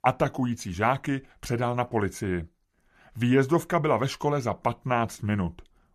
atakující žáky předal na policii. Výjezdovka byla ve škole za 15 minut.